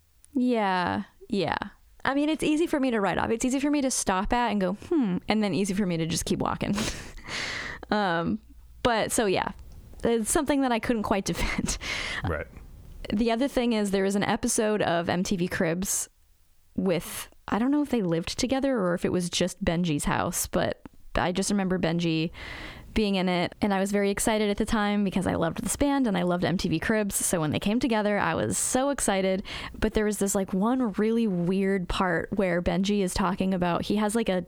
Yeah. Yeah. I mean, it's easy for me to write off. It's easy for me to stop at and go, hmm, and then easy for me to just keep walking. um, but so, yeah, it's something that I couldn't quite defend. Right. The other thing is there is an episode of MTV Cribs with, I don't know if they lived together or if it was just Benji's house, but I just remember Benji. Being in it, and I was very excited at the time because I loved this band and I loved MTV Cribs. So when they came together, I was so excited. But there was this like one really weird part where Benji is talking about he has like a